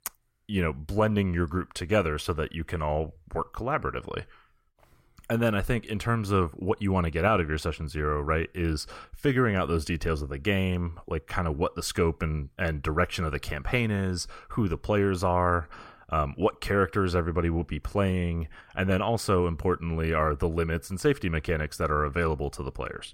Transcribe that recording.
you know, blending your group together so that you can all work collaboratively. And then I think, in terms of what you want to get out of your session zero, right, is figuring out those details of the game, like kind of what the scope and, and direction of the campaign is, who the players are, um, what characters everybody will be playing. And then also importantly, are the limits and safety mechanics that are available to the players.